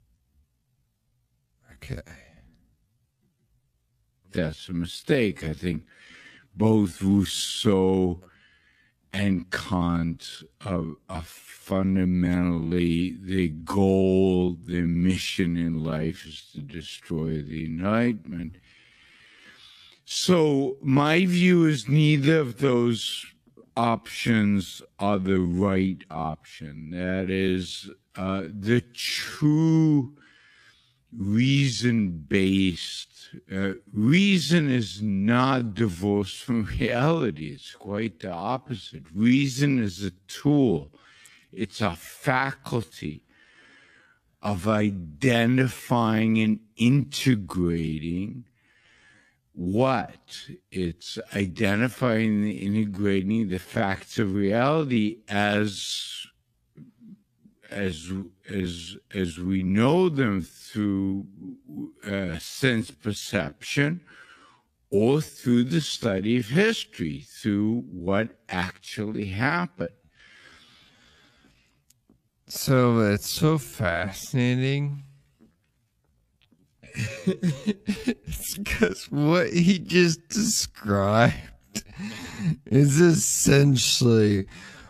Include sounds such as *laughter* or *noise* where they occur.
Okay, that's a mistake. I think both Rousseau and Kant are, are fundamentally the goal, their mission in life is to destroy the Enlightenment. So my view is neither of those options are the right option that is uh, the true reason based uh, reason is not divorced from reality it's quite the opposite reason is a tool it's a faculty of identifying and integrating what it's identifying and integrating the facts of reality as as as, as we know them through uh, sense perception or through the study of history through what actually happened so it's so fascinating *laughs* it's Because what he just described is essentially